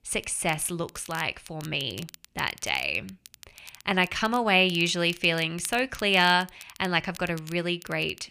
success looks like for me that day. And I come away usually feeling so clear and like I've got a really great